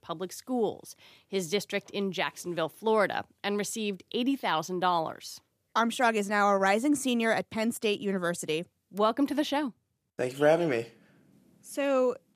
Public Schools, his district in Jacksonville, Florida, and received $80,000. Armstrong is now a rising senior at Penn State University. Welcome to the show. Thank you for having me. So,